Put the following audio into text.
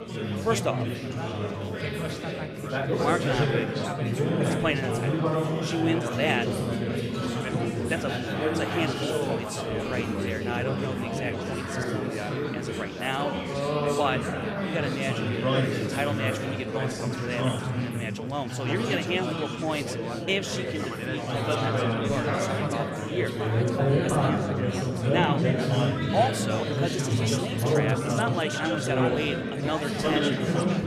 first off Mark and Opic is playing in a title match. She wins that. That's a that's a handful of points right there. Now I don't know the exact point system as of right now, but you got to imagine you know a title match when you get bonus points for that, and just winning the match alone. So you're gonna get a handful of points if she can defeat Kevin Smets in New York to kick off the year. That's a handful of points. Now, also because this is a snake draft, it's not like Emma's got to wait another ten.